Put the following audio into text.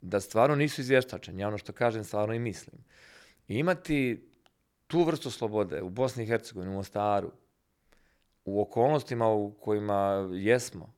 da stvarno nisu izvještačeni. Ja ono što kažem stvarno i mislim. I imati Tu vrstu slobode u Bosni i Hercegovini u Mostaru u okolnostima u kojima jesmo